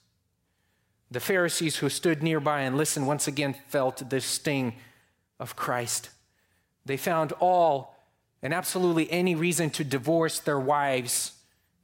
The Pharisees who stood nearby and listened once again felt the sting of Christ. They found all and absolutely any reason to divorce their wives